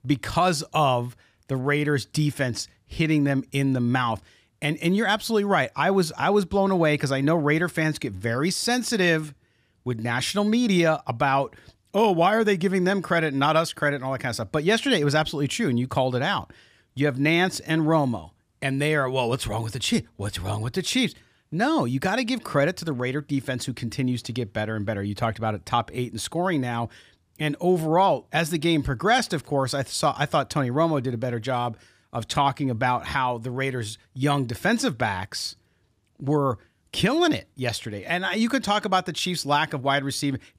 because of the Raiders' defense hitting them in the mouth. And, and you're absolutely right. I was I was blown away because I know Raider fans get very sensitive with national media about, oh, why are they giving them credit and not us credit and all that kind of stuff. But yesterday it was absolutely true and you called it out. You have Nance and Romo and they are, well, what's wrong with the Chiefs? What's wrong with the Chiefs? No, you got to give credit to the Raider defense, who continues to get better and better. You talked about it top eight in scoring now, and overall, as the game progressed, of course, I saw I thought Tony Romo did a better job of talking about how the Raiders' young defensive backs were killing it yesterday. And I, you could talk about the Chiefs' lack of wide receiver;